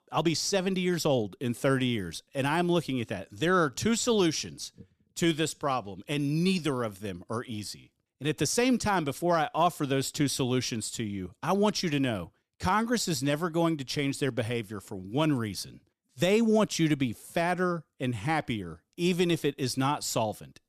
I'll be 70 years old in 30 years and i'm looking at that there are two solutions to this problem and neither of them are easy and at the same time before i offer those two solutions to you i want you to know Congress is never going to change their behavior for one reason. They want you to be fatter and happier, even if it is not solvent.